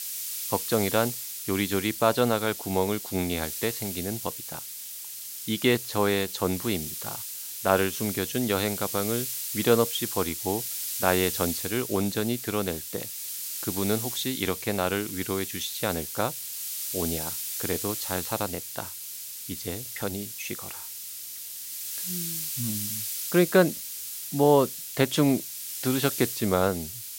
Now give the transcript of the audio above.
걱정이란 요리조리 빠져나갈 구멍을 궁리할 때 생기는 법이다. 이게 저의 전부입니다. 나를 숨겨준 여행 가방을 미련 없이 버리고 나의 전체를 온전히 드러낼 때 그분은 혹시 이렇게 나를 위로해 주시지 않을까? 오냐. 그래도 잘 살아냈다. 이제 편히 쉬거라. 음. 음. 그러니까 뭐 대충 들으셨겠지만